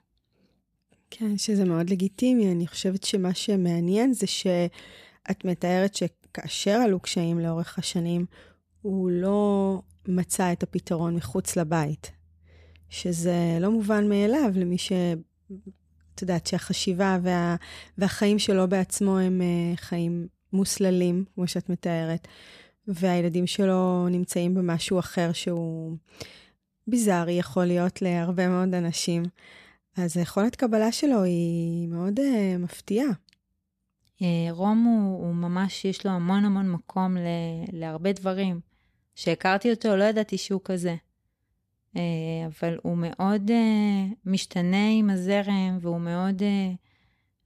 כן, שזה מאוד לגיטימי. אני חושבת שמה שמעניין זה שאת מתארת שכאשר עלו קשיים לאורך השנים, הוא לא מצא את הפתרון מחוץ לבית. שזה לא מובן מאליו למי ש... את יודעת שהחשיבה וה... והחיים שלו בעצמו הם uh, חיים מוסללים, כמו שאת מתארת. והילדים שלו נמצאים במשהו אחר שהוא ביזארי, יכול להיות להרבה מאוד אנשים. אז היכולת קבלה שלו היא מאוד uh, מפתיעה. Uh, רום הוא, הוא ממש, יש לו המון המון מקום ל, להרבה דברים. כשהכרתי אותו לא ידעתי שהוא כזה. Uh, אבל הוא מאוד uh, משתנה עם הזרם והוא מאוד... Uh...